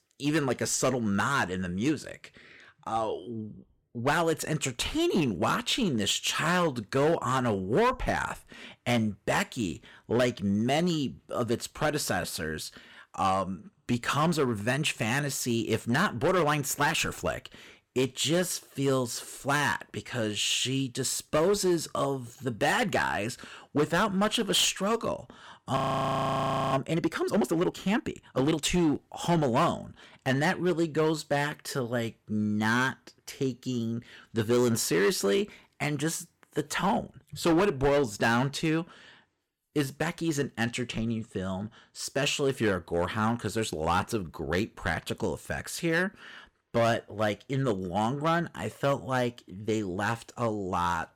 even like a subtle nod in the music. Uh, while it's entertaining watching this child go on a warpath, and Becky, like many of its predecessors, um, becomes a revenge fantasy, if not borderline slasher flick it just feels flat because she disposes of the bad guys without much of a struggle um, and it becomes almost a little campy a little too home alone and that really goes back to like not taking the villain seriously and just the tone so what it boils down to is becky's an entertaining film especially if you're a gorehound because there's lots of great practical effects here but like in the long run i felt like they left a lot